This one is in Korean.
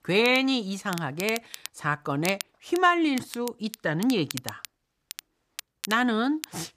괜히 이상하게 사건에 휘말릴 수 있다는 얘기다. 나는